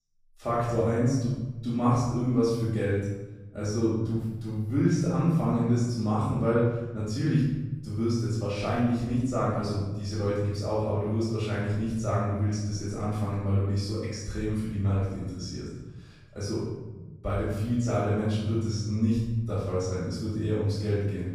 Faktor 1, du, du machst irgendwas für Geld. Also, du, du willst anfangen, das zu machen, weil natürlich, du wirst jetzt wahrscheinlich nicht sagen, also diese Leute gibt es auch, aber du wirst wahrscheinlich nicht sagen, du willst das jetzt anfangen, weil du dich so extrem für die Märkte interessierst. Also, bei der Vielzahl der Menschen wird es nicht der Fall sein. Es wird eher ums Geld gehen.